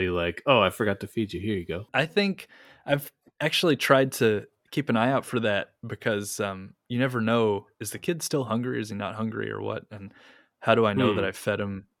like, Oh, I forgot to feed you. Here you go. I think I've actually tried to keep an eye out for that because, um, you never know. Is the kid still hungry? Is he not hungry or what? And how do I know mm. that I fed him